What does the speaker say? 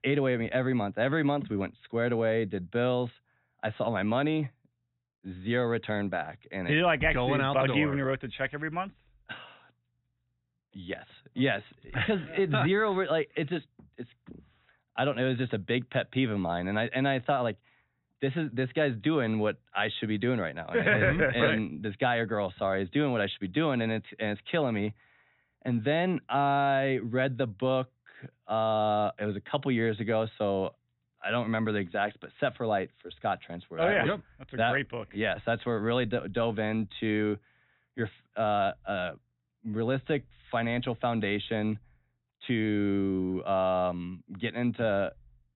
ate away at me every month every month we went squared away did bills I saw my money zero return back and you it, like actually bug when you wrote the check every month yes yes cuz it's zero like it's just it's I don't. know, It was just a big pet peeve of mine, and I, and I thought like, this is this guy's doing what I should be doing right now, and, and, right. and this guy or girl, sorry, is doing what I should be doing, and it's and it's killing me. And then I read the book. Uh, it was a couple years ago, so I don't remember the exact, But Set for Light for Scott Transworld. Oh that, yeah, it, yep. that's a that, great book. Yes, yeah, so that's where it really do- dove into your uh, uh, realistic financial foundation. To um, get into